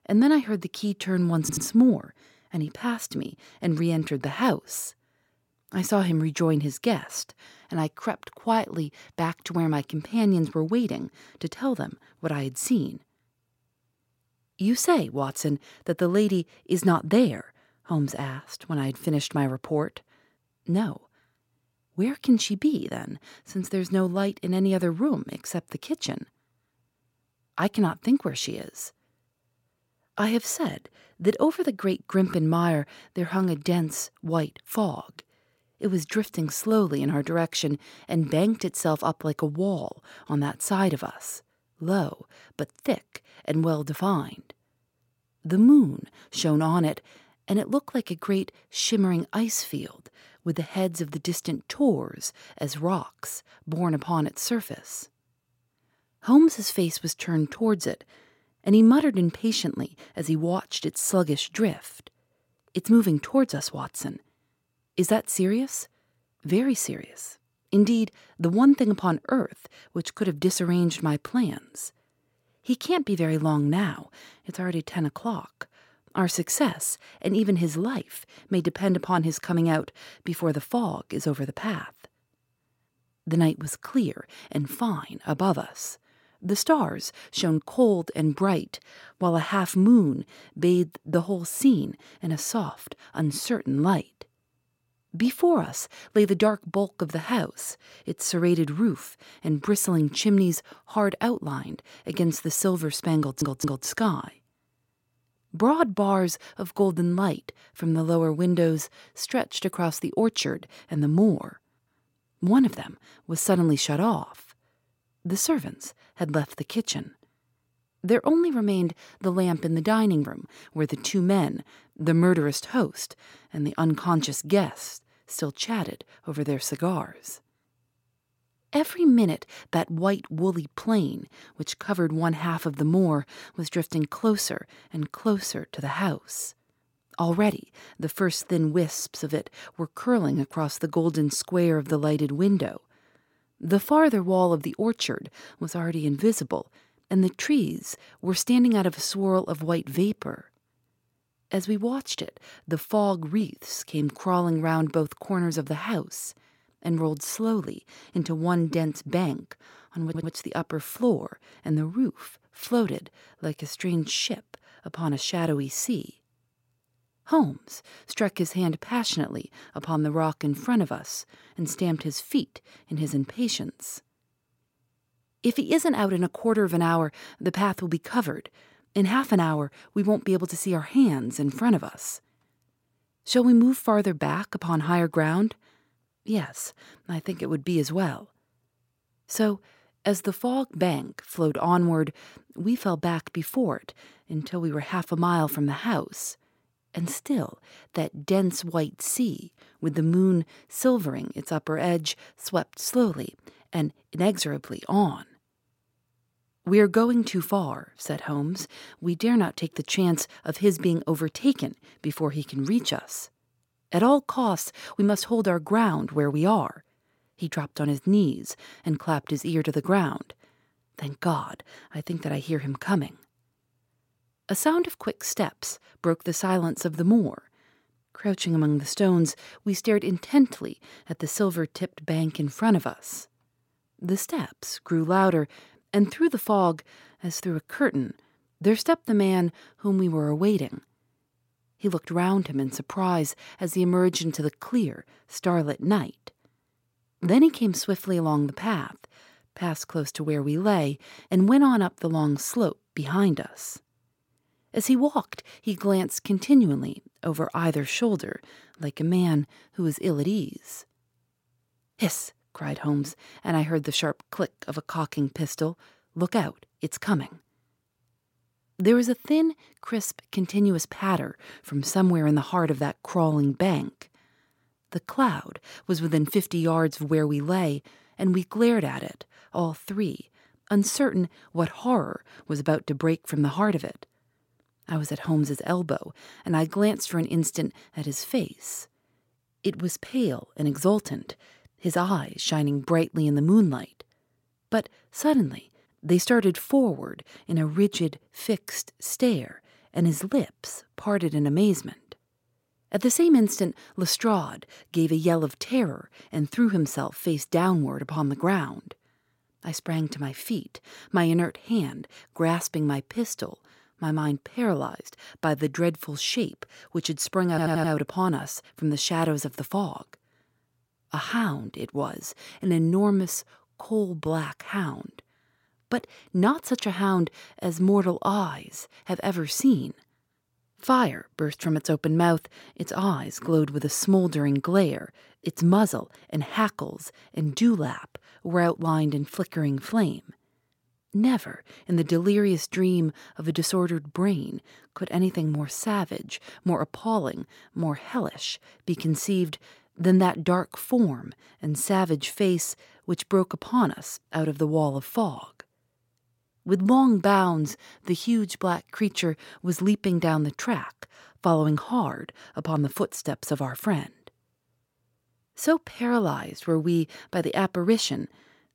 and then I heard the key turn once more, and he passed me and re-entered the house. I saw him rejoin his guest, and I crept quietly back to where my companions were waiting to tell them what I had seen. "You say, Watson, that the lady is not there?" Holmes asked, when I had finished my report. "No. Where can she be, then, since there's no light in any other room except the kitchen?" "I cannot think where she is." "I have said that over the great Grimpen mire there hung a dense, white fog; it was drifting slowly in our direction, and banked itself up like a wall on that side of us, low but thick. And well defined. The moon shone on it, and it looked like a great shimmering ice field with the heads of the distant tors as rocks borne upon its surface. Holmes's face was turned towards it, and he muttered impatiently as he watched its sluggish drift It's moving towards us, Watson. Is that serious? Very serious. Indeed, the one thing upon earth which could have disarranged my plans. He can't be very long now. It's already ten o'clock. Our success, and even his life, may depend upon his coming out before the fog is over the path. The night was clear and fine above us. The stars shone cold and bright, while a half moon bathed the whole scene in a soft, uncertain light. Before us lay the dark bulk of the house, its serrated roof and bristling chimneys hard outlined against the silver spangled sky. Broad bars of golden light from the lower windows stretched across the orchard and the moor. One of them was suddenly shut off. The servants had left the kitchen. There only remained the lamp in the dining room where the two men, the murderous host and the unconscious guest, Still chatted over their cigars. Every minute, that white, woolly plain which covered one half of the moor was drifting closer and closer to the house. Already the first thin wisps of it were curling across the golden square of the lighted window. The farther wall of the orchard was already invisible, and the trees were standing out of a swirl of white vapor. As we watched it, the fog wreaths came crawling round both corners of the house and rolled slowly into one dense bank on which the upper floor and the roof floated like a strange ship upon a shadowy sea. Holmes struck his hand passionately upon the rock in front of us and stamped his feet in his impatience. If he isn't out in a quarter of an hour, the path will be covered. In half an hour, we won't be able to see our hands in front of us. Shall we move farther back upon higher ground? Yes, I think it would be as well. So, as the fog bank flowed onward, we fell back before it until we were half a mile from the house, and still that dense white sea, with the moon silvering its upper edge, swept slowly and inexorably on. We are going too far, said Holmes. We dare not take the chance of his being overtaken before he can reach us. At all costs, we must hold our ground where we are. He dropped on his knees and clapped his ear to the ground. Thank God, I think that I hear him coming. A sound of quick steps broke the silence of the moor. Crouching among the stones, we stared intently at the silver tipped bank in front of us. The steps grew louder. And through the fog, as through a curtain, there stepped the man whom we were awaiting. He looked round him in surprise as he emerged into the clear, starlit night. Then he came swiftly along the path, passed close to where we lay, and went on up the long slope behind us. As he walked, he glanced continually over either shoulder like a man who is ill at ease. Hiss! Cried Holmes, and I heard the sharp click of a cocking pistol. Look out, it's coming. There was a thin, crisp, continuous patter from somewhere in the heart of that crawling bank. The cloud was within fifty yards of where we lay, and we glared at it, all three, uncertain what horror was about to break from the heart of it. I was at Holmes's elbow, and I glanced for an instant at his face. It was pale and exultant. His eyes shining brightly in the moonlight. But suddenly they started forward in a rigid, fixed stare, and his lips parted in amazement. At the same instant Lestrade gave a yell of terror and threw himself face downward upon the ground. I sprang to my feet, my inert hand grasping my pistol, my mind paralyzed by the dreadful shape which had sprung out upon us from the shadows of the fog. A hound, it was, an enormous coal-black hound, but not such a hound as mortal eyes have ever seen. Fire burst from its open mouth, its eyes glowed with a smoldering glare, its muzzle and hackles and dewlap were outlined in flickering flame. Never in the delirious dream of a disordered brain could anything more savage, more appalling, more hellish be conceived. Than that dark form and savage face which broke upon us out of the wall of fog. With long bounds the huge black creature was leaping down the track, following hard upon the footsteps of our friend. So paralyzed were we by the apparition